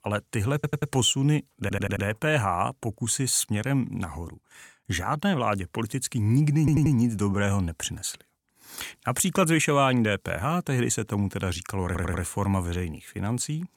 Ale tyhle posuny DPH pokusy směrem nahoru žádné vládě politicky nikdy nic dobrého nepřinesly. Například zvyšování DPH, tehdy se tomu teda říkalo reforma veřejných financí,